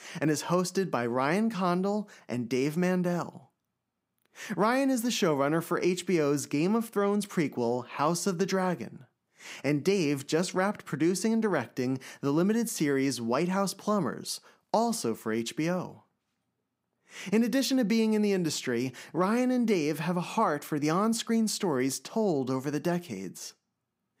and is hosted by ryan condal and dave mandel Ryan is the showrunner for HBO's Game of Thrones prequel House of the Dragon, and Dave just wrapped producing and directing the limited series White House Plumbers, also for HBO. In addition to being in the industry, Ryan and Dave have a heart for the on screen stories told over the decades,